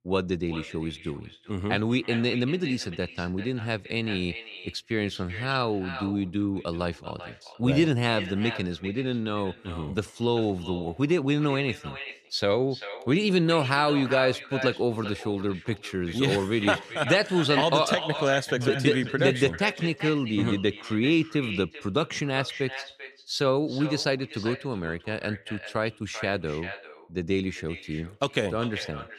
what the Daily Show is doing, mm-hmm. and we in the, in the Middle East at that time, we didn't have any experience on how do we do a live audience. We right. didn't have the mechanism. We didn't know mm-hmm. the flow of the work. We didn't we didn't know anything. So we didn't even know how you guys put like over the shoulder pictures yeah. or videos. that was an, all the technical aspects uh, of the, the, TV production. The, the technical, the, mm-hmm. the, the creative, the production aspects. So we decided to go to America and to try to shadow. The Daily Show team. Okay. I understand.